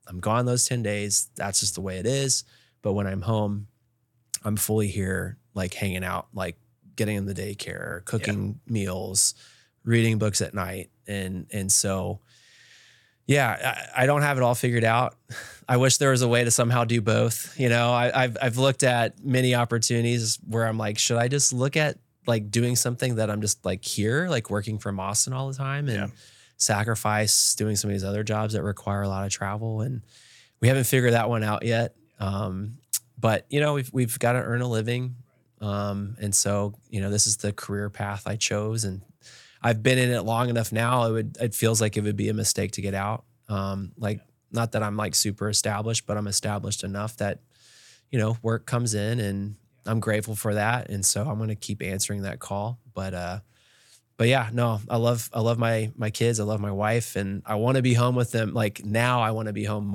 I'm gone those 10 days. That's just the way it is. But when I'm home, I'm fully here, like hanging out, like getting in the daycare, cooking yeah. meals, reading books at night. And, and so, yeah. I, I don't have it all figured out. I wish there was a way to somehow do both. You know, I, I've, I've looked at many opportunities where I'm like, should I just look at like doing something that I'm just like here, like working from Austin all the time and yeah. sacrifice doing some of these other jobs that require a lot of travel. And we haven't figured that one out yet. Um, but you know, we've, we've got to earn a living. Um, and so, you know, this is the career path I chose and I've been in it long enough. Now it would, it feels like it would be a mistake to get out. Um, like yeah. not that I'm like super established, but I'm established enough that, you know, work comes in and yeah. I'm grateful for that. And so I'm going to keep answering that call. But, uh, but yeah, no, I love, I love my, my kids. I love my wife and I want to be home with them. Like now I want to be home